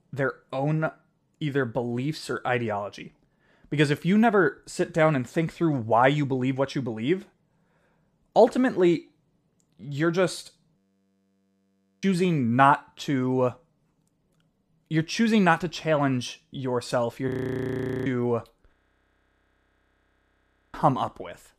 their own either beliefs or ideology because if you never sit down and think through why you believe what you believe ultimately you're just choosing not to you're choosing not to challenge yourself you're to come up with